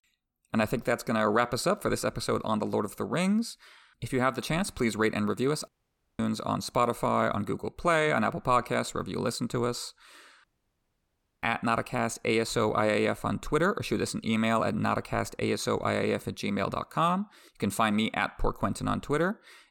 And I think that's going to wrap us up for this episode on The Lord of the Rings. If you have the chance, please rate and review us iTunes, on Spotify, on Google Play, on Apple Podcasts, wherever you listen to us. at NotaCast ASOIAF on Twitter or shoot us an email at Nodacast at gmail.com. You can find me at poor Quentin on Twitter.